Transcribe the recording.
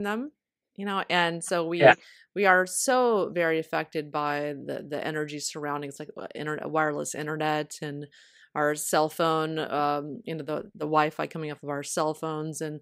them. You know, and so we yeah. we are so very affected by the the energy surroundings, like internet, wireless internet, and our cell phone. Um, you know, the the Wi-Fi coming off of our cell phones, and